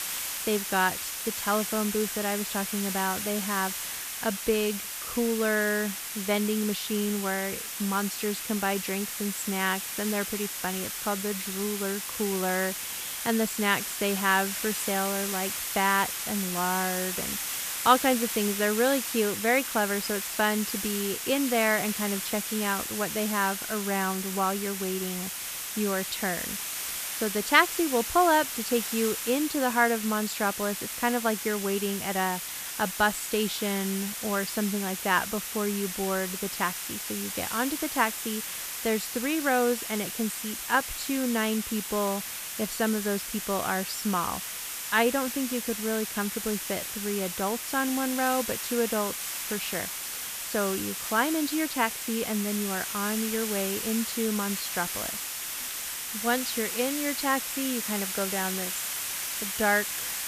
they've got the telephone booth that I was talking about. They have a big cooler vending machine where monsters can buy drinks and snacks and they're pretty funny. It's called the Drooler Cooler and the snacks they have for sale are like fat and lard and all kinds of things. They're really cute, very clever, so it's fun to be in there and kind of checking out what they have around. While you're waiting your turn, so the taxi will pull up to take you into the heart of Monstropolis. It's kind of like you're waiting at a, a bus station or something like that before you board the taxi. So you get onto the taxi, there's three rows, and it can seat up to nine people if some of those people are small. I don't think you could really comfortably fit three adults on one row, but two adults for sure. So you climb into your taxi and then you are on your way into Monstropolis. Once you're in your taxi, you kind of go down this dark